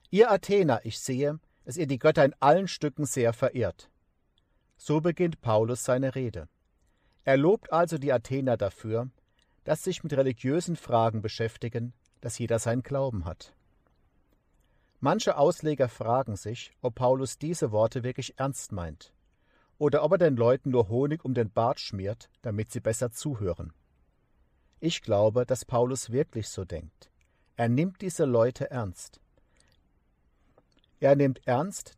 Ihr Athener, ich sehe, dass ihr die Götter in allen Stücken sehr verehrt. So beginnt Paulus seine Rede. Er lobt also die Athener dafür, dass sich mit religiösen Fragen beschäftigen, dass jeder seinen Glauben hat. Manche Ausleger fragen sich, ob Paulus diese Worte wirklich ernst meint, oder ob er den Leuten nur Honig um den Bart schmiert, damit sie besser zuhören. Ich glaube, dass Paulus wirklich so denkt. Er nimmt diese Leute ernst. Er nimmt ernst,